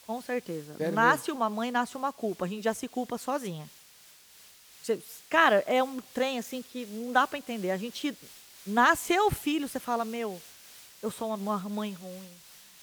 Com certeza. Sério nasce mesmo? uma mãe, nasce uma culpa. A gente já se culpa sozinha. Cara, é um trem, assim, que não dá para entender. A gente nasce, o filho, você fala, meu, eu sou uma mãe ruim,